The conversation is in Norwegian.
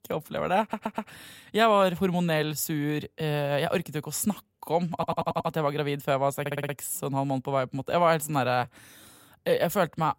opplever det. Jeg var hormonell, sur, eh, jeg orket jo ikke å snakke om at jeg var gravid før jeg var seks og en halv måned på vei. På en måte. Jeg var helt sånn eh, Jeg følte meg